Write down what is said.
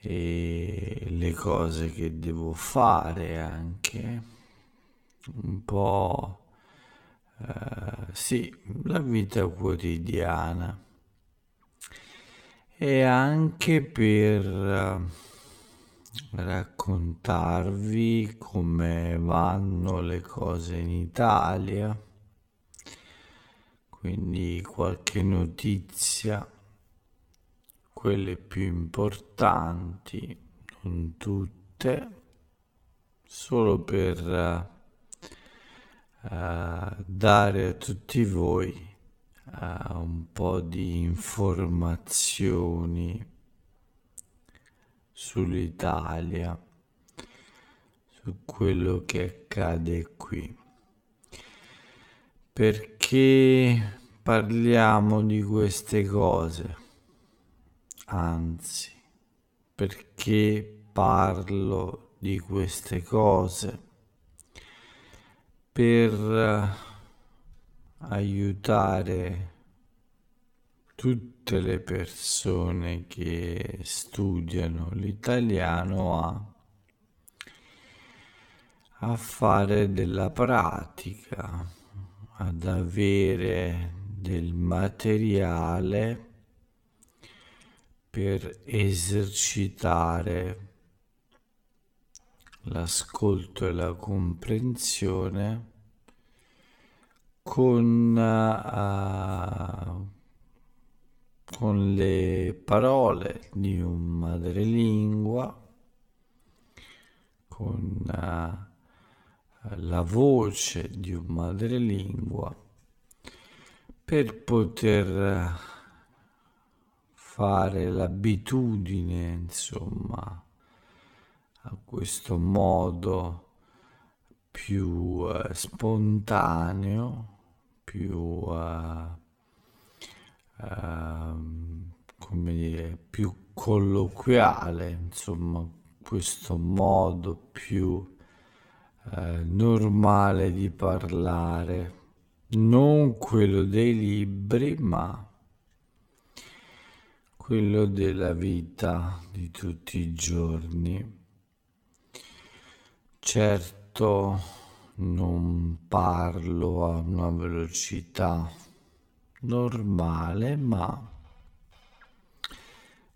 e le cose che devo fare anche, un po' uh, sì, la vita quotidiana e anche per raccontarvi come vanno le cose in Italia. Quindi qualche notizia, quelle più importanti, non tutte, solo per uh, dare a tutti voi uh, un po' di informazioni sull'Italia, su quello che accade qui. Perché parliamo di queste cose? Anzi, perché parlo di queste cose per aiutare tutte le persone che studiano l'italiano a, a fare della pratica, ad avere del materiale per esercitare l'ascolto e la comprensione con, uh, con le parole di un madrelingua, con uh, la voce di un madrelingua, per poter fare l'abitudine, insomma, a questo modo più uh, spontaneo, più... Uh, Come dire, più colloquiale, insomma, questo modo più normale di parlare, non quello dei libri, ma quello della vita di tutti i giorni. Certo non parlo a una velocità normale, ma